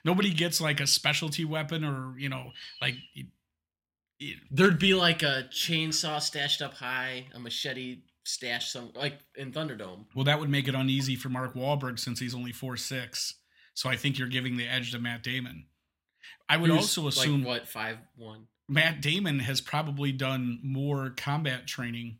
Nobody gets like a specialty weapon or you know, like it, it, there'd be like a chainsaw stashed up high, a machete. Stash some like in Thunderdome. Well, that would make it uneasy for Mark Wahlberg since he's only four six. So I think you're giving the edge to Matt Damon. I would he's also assume like what five one. Matt Damon has probably done more combat training,